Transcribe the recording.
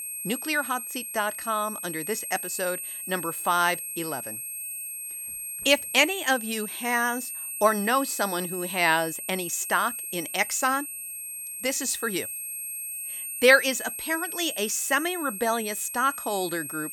nuclearhotseat.com under this episode number 511 if any of you has or know someone who has any stock in exxon this is for you there is apparently a semi-rebellious stockholder group